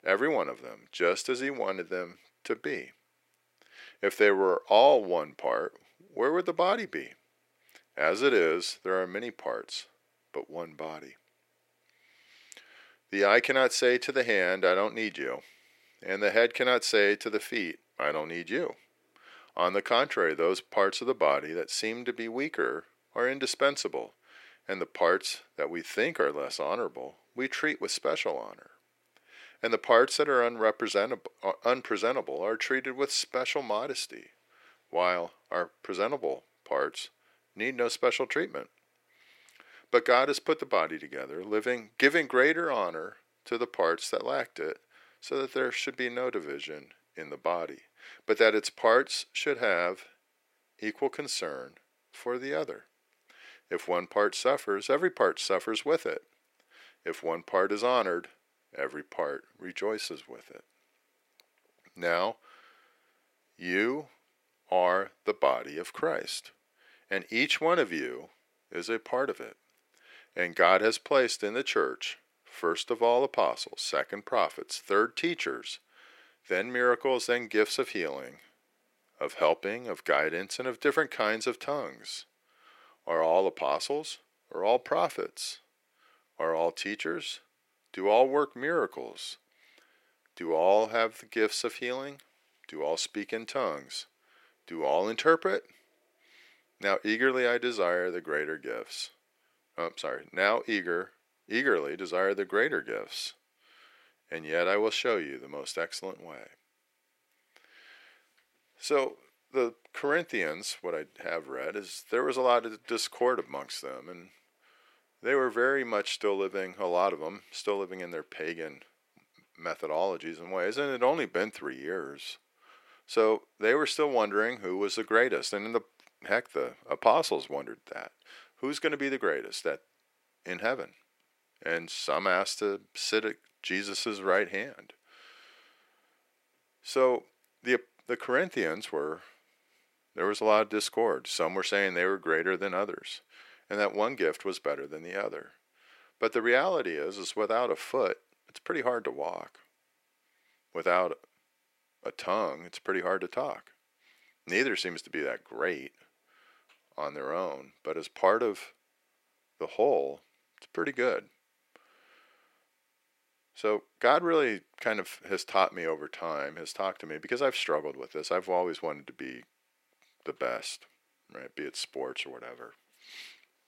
every one of them, just as He wanted them to be. If they were all one part, where would the body be? As it is, there are many parts, but one body. The eye cannot say to the hand, I don't need you, and the head cannot say to the feet, I don't need you. On the contrary, those parts of the body that seem to be weaker are indispensable, and the parts that we think are less honorable we treat with special honor, and the parts that are, unrepresentable, are unpresentable are treated with special modesty, while our presentable parts need no special treatment. But God has put the body together, living, giving greater honor to the parts that lacked it, so that there should be no division in the body. But that its parts should have equal concern for the other. If one part suffers, every part suffers with it. If one part is honoured, every part rejoices with it. Now, you are the body of Christ, and each one of you is a part of it. And God has placed in the church first of all apostles, second prophets, third teachers, then miracles, then gifts of healing, of helping, of guidance, and of different kinds of tongues. Are all apostles? Are all prophets? Are all teachers? Do all work miracles? Do all have the gifts of healing? Do all speak in tongues? Do all interpret? Now eagerly I desire the greater gifts. Oh I'm sorry, now eager eagerly desire the greater gifts. And yet, I will show you the most excellent way. So, the Corinthians, what I have read, is there was a lot of discord amongst them, and they were very much still living. A lot of them still living in their pagan methodologies and ways, and it had only been three years. So, they were still wondering who was the greatest, and in the heck, the apostles wondered that, who's going to be the greatest that in heaven, and some asked to sit. at... Jesus' right hand. So the, the Corinthians were there was a lot of discord. Some were saying they were greater than others, and that one gift was better than the other. But the reality is is without a foot, it's pretty hard to walk. Without a tongue, it's pretty hard to talk. Neither seems to be that great on their own, but as part of the whole, it's pretty good. So, God really kind of has taught me over time, has talked to me because I've struggled with this. I've always wanted to be the best, right? Be it sports or whatever.